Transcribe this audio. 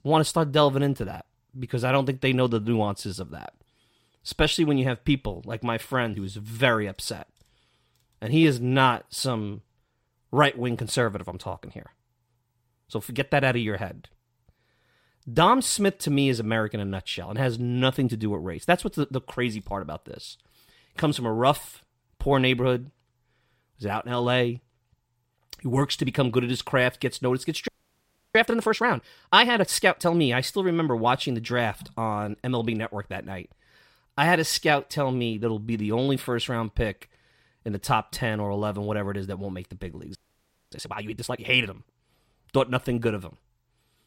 want to start delving into that because I don't think they know the nuances of that. Especially when you have people like my friend who is very upset. And he is not some right wing conservative, I'm talking here. So forget that out of your head. Dom Smith to me is American in a nutshell and has nothing to do with race. That's what's the, the crazy part about this. He comes from a rough, poor neighborhood, he's out in LA. He works to become good at his craft, gets noticed, gets drafted in the first round. I had a scout tell me, I still remember watching the draft on MLB Network that night. I had a scout tell me that'll it be the only first-round pick in the top ten or eleven, whatever it is, that won't make the big leagues. I said, "Wow, you disliked, you hated him, thought nothing good of him."